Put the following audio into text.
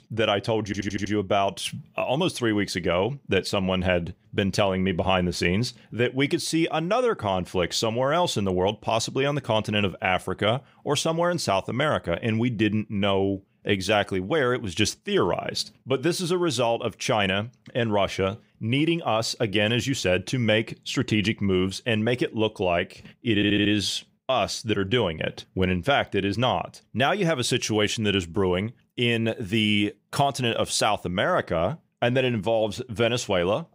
that i told you about almost three weeks ago that someone had been telling me behind the scenes that we could see another conflict somewhere else in the world possibly on the continent of africa or somewhere in south america and we didn't know Exactly where it was just theorized, but this is a result of China and Russia needing us again, as you said, to make strategic moves and make it look like it is us that are doing it, when in fact it is not. Now you have a situation that is brewing in the continent of South America, and that involves Venezuela